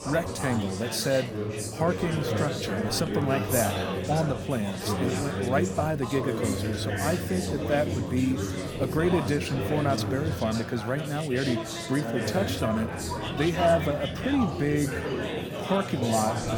rectangle that said parking structure or something like that on the plans. And it went right by the Giga Coaster. So I think that that would be a great addition for Knott's Berry Farm because right now we already briefly touched on it. They have a pretty big parking lot